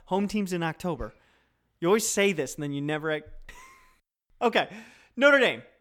home teams in october? You always say this and then you never act- Okay. Notre Dame